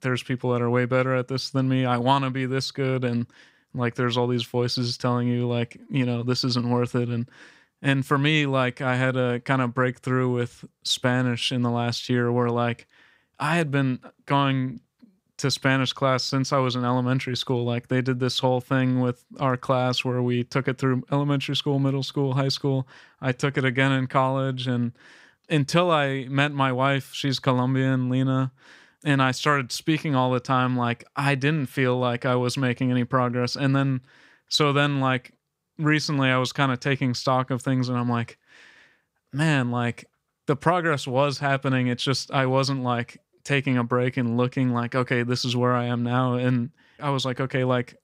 there's people that are way better at this than me. I want to be this good. And, like, there's all these voices telling you, like, you know, this isn't worth it. And, and for me, like, I had a kind of breakthrough with Spanish in the last year where, like, I had been going to Spanish class since I was in elementary school. Like, they did this whole thing with our class where we took it through elementary school, middle school, high school. I took it again in college. And, until I met my wife, she's Colombian, Lena, and I started speaking all the time, like, I didn't feel like I was making any progress. And then, so then, like, recently I was kind of taking stock of things and I'm like, man, like, the progress was happening. It's just I wasn't like taking a break and looking like, okay, this is where I am now. And I was like, okay, like,